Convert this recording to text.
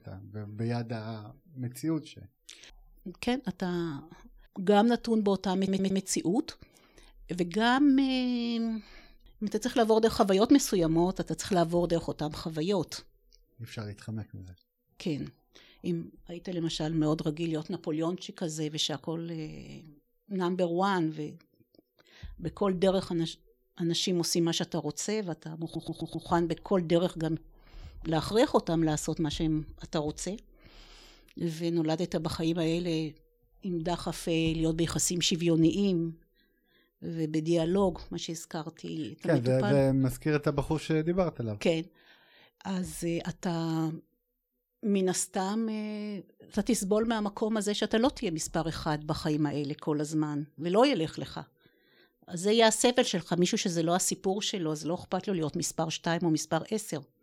ביד המציאות. ש... כן, אתה גם נתון באותה מציאות, וגם אם אתה צריך לעבור דרך חוויות מסוימות, אתה צריך לעבור דרך אותן חוויות. אי אפשר להתחמק מזה. כן. אם היית למשל מאוד רגיל להיות נפוליונצ'י כזה, ושהכול נאמבר וואן, ובכל דרך אנש, אנשים עושים מה שאתה רוצה, ואתה מוכן בכל דרך גם להכריח אותם לעשות מה שאתה רוצה. ונולדת בחיים האלה עם דחף להיות ביחסים שוויוניים, ובדיאלוג, מה שהזכרתי. את כן, זה, זה מזכיר את הבחור שדיברת עליו. כן. אז uh, אתה מן הסתם, uh, אתה תסבול מהמקום הזה שאתה לא תהיה מספר אחד בחיים האלה כל הזמן, ולא ילך לך. אז זה יהיה הסבל שלך, מישהו שזה לא הסיפור שלו, אז לא אכפת לו להיות מספר שתיים או מספר עשר.